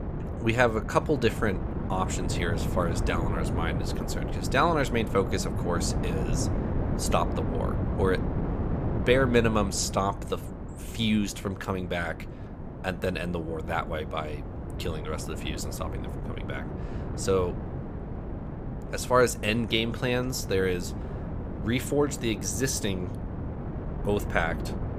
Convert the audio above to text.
we have a couple different options here as far as dalinar's mind is concerned because dalinar's main focus of course is stop the war or at bare minimum stop the fused from coming back and then end the war that way by killing the rest of the fused and stopping them from coming back so as far as end game plans there is reforged the existing oath pact